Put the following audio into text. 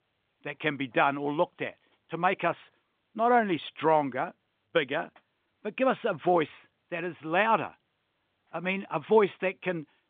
that can be done or looked at to make us not only stronger, bigger, but give us a voice that is louder. I mean, a voice that can